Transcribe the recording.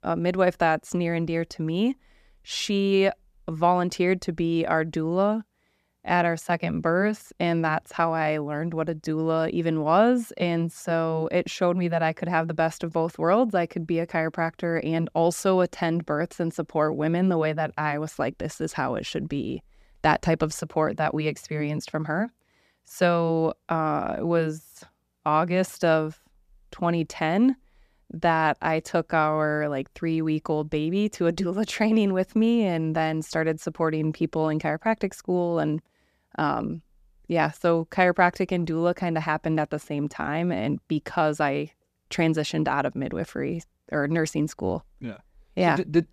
a midwife that's near and dear to me she Volunteered to be our doula at our second birth, and that's how I learned what a doula even was. And so it showed me that I could have the best of both worlds I could be a chiropractor and also attend births and support women the way that I was like, This is how it should be. That type of support that we experienced from her. So, uh, it was August of 2010. That I took our like three week old baby to a doula training with me and then started supporting people in chiropractic school. and um, yeah, so chiropractic and doula kind of happened at the same time. and because I transitioned out of midwifery or nursing school, yeah, yeah, so did, did,